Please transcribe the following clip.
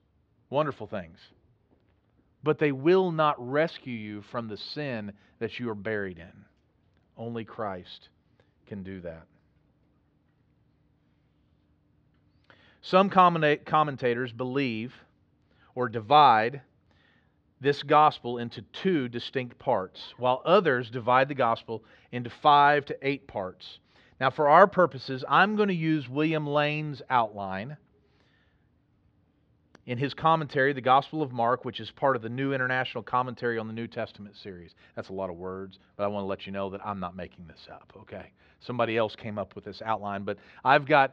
Wonderful things. But they will not rescue you from the sin that you are buried in. Only Christ can do that. Some commentators believe or divide this gospel into two distinct parts, while others divide the gospel into five to eight parts. Now, for our purposes, I'm going to use William Lane's outline in his commentary the gospel of mark which is part of the new international commentary on the new testament series that's a lot of words but i want to let you know that i'm not making this up okay somebody else came up with this outline but i've got